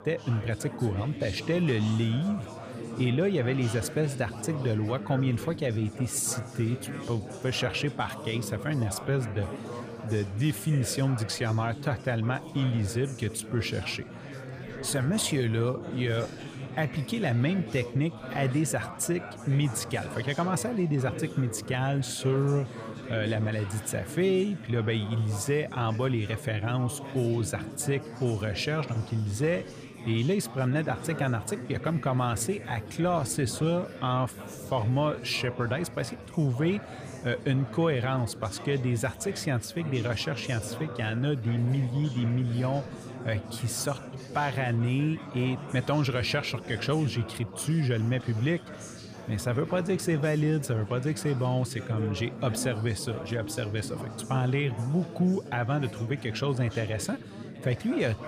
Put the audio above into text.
une pratique courante. Tu achetais le livre et là, il y avait les espèces d'articles de loi, combien de fois qu'il avait été cité, tu peux, tu peux chercher par case, ça fait une espèce de, de définition de dictionnaire totalement illisible que tu peux chercher. Ce monsieur-là, il a appliquer la même technique à des articles médicaux. Il a commencé à lire des articles médicaux sur euh, la maladie de sa fille, puis là, ben, il lisait en bas les références aux articles, aux recherches. Donc, il lisait, et là, il se promenait d'article en article, puis il a comme commencé à classer ça en format Shepardise pour essayer de trouver euh, une cohérence parce que des articles scientifiques, des recherches scientifiques, il y en a des milliers, des millions euh, qui sortent par année et, mettons, je recherche sur quelque chose, j'écris dessus, je le mets public, mais ça ne veut pas dire que c'est valide, ça ne veut pas dire que c'est bon, c'est comme j'ai observé ça, j'ai observé ça. Fait que tu peux en lire beaucoup avant de trouver quelque chose d'intéressant. Fait que lui, il a